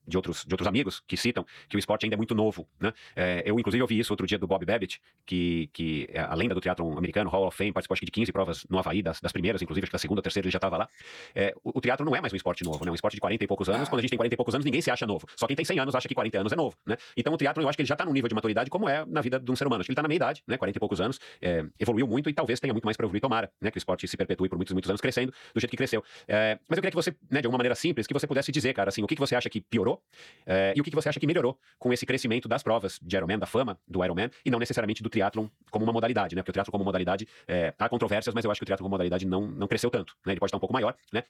de, outros, de outros amigos, que citam que o esporte ainda é muito novo. Né? É, eu inclusive ouvi eu isso outro dia do Bob Babbitt que, que é a lenda do teatro americano, Hall of Fame participou acho que de 15 provas no Havaí, das, das primeiras inclusive acho que da segunda ou terceira ele já estava lá é, o o teatro não é mais um esporte novo, né? um esporte de 40 e poucos anos. Ah. Quando a gente tem 40 e poucos anos, ninguém se acha novo. Só quem tem 100 anos acha que 40 anos é novo. né? Então, o teatro, eu acho que ele já está num nível de maturidade como é na vida de um ser humano. Acho que ele está na meia idade, né? 40 e poucos anos, é, evoluiu muito e talvez tenha muito mais para evoluir. Tomara né? que o esporte se perpetue por muitos e muitos anos, crescendo do jeito que cresceu. É, mas eu queria que você. Né, de alguma maneira simples, que você pudesse dizer, cara, assim o que, que você acha que piorou é, e o que, que você acha que melhorou com esse crescimento das provas de Ironman, da fama do Ironman e não necessariamente do triatlon como uma modalidade, né? Porque o triatlon como modalidade é, há controvérsias, mas eu acho que o triatlon como modalidade não, não cresceu tanto, né? Ele pode estar um pouco maior... Né?